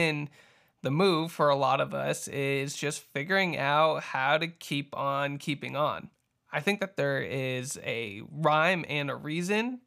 the move for a lot of us is just figuring out how to keep on keeping on I think that there is a rhyme and a reason